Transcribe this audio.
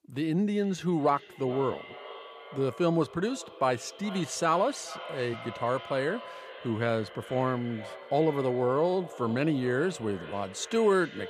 The Indians Who Rocked the World. The film was produced by Stevie Salas, a guitar player who has performed all over the world for many years with Rod Stewart,